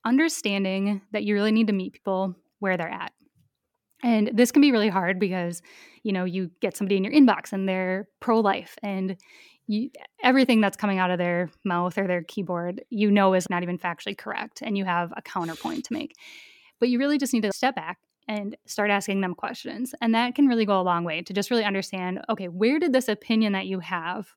understanding that you really need to meet people where they're at and this can be really hard because you know you get somebody in your inbox and they're pro-life and you, everything that's coming out of their mouth or their keyboard you know is not even factually correct and you have a counterpoint to make but you really just need to step back and start asking them questions and that can really go a long way to just really understand okay where did this opinion that you have